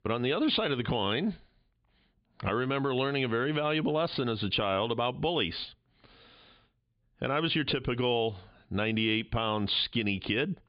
But on the other side of the coin, I remember learning a very valuable lesson as a child about bullies. And I was your typical 98 pound skinny kid